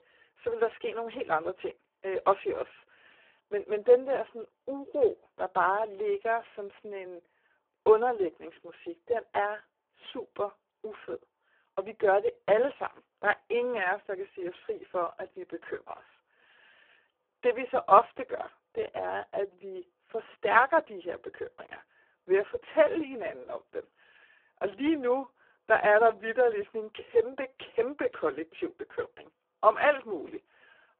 så ville der ske nogle helt andre ting, øh, også i os. Men, men den der sådan uro, der bare ligger som sådan en underlægningsmusik, den er super ufed. Og vi gør det alle sammen. Der er ingen af os, der kan sige os fri for, at vi bekymrer os. Det vi så ofte gør, det er, at vi forstærker de her bekymringer ved at fortælle hinanden om dem. Og lige nu, der er der videre lige sådan en kæmpe, kæmpe kollektiv bekymring om alt muligt.